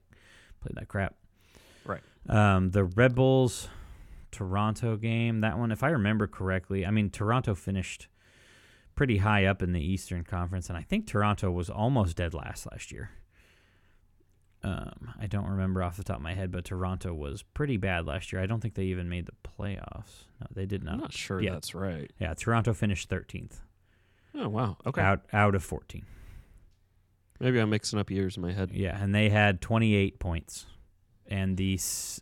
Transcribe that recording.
played that crap, right? Um, the Red Bulls, Toronto game. That one, if I remember correctly, I mean Toronto finished. Pretty high up in the Eastern Conference, and I think Toronto was almost dead last last year. Um, I don't remember off the top of my head, but Toronto was pretty bad last year. I don't think they even made the playoffs. No, they did not. I'm Not sure yeah. that's right. Yeah, Toronto finished thirteenth. Oh wow! Okay, out out of fourteen. Maybe I'm mixing up years in my head. Yeah, and they had twenty-eight points, and the